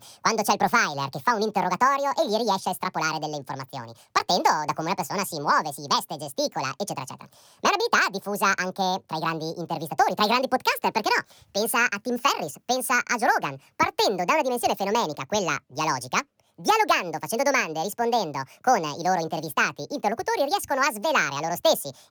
quando c'è il profiler che fa un interrogatorio e gli riesce a estrapolare delle informazioni, partendo da come una persona si muove, si veste, gesticola, eccetera, eccetera. Ma è un'abilità diffusa anche tra i grandi intervistatori, tra i grandi podcaster, perché no? Pensa a Tim Ferriss, pensa a Joe Rogan. Partendo da una dimensione fenomenica, quella dialogica, dialogando, facendo domande, rispondendo con i loro intervistati, interlocutori, riescono a svelare a loro stessi